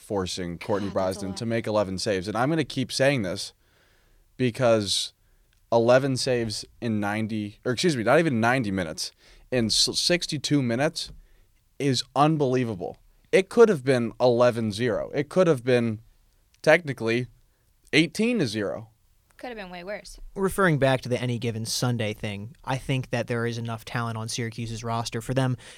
forcing courtney Brosden to make 11 saves and i'm going to keep saying this because 11 saves in 90 or excuse me not even 90 minutes in 62 minutes is unbelievable it could have been 11-0 it could have been technically 18 to 0 could have been way worse referring back to the any given sunday thing i think that there is enough talent on syracuse's roster for them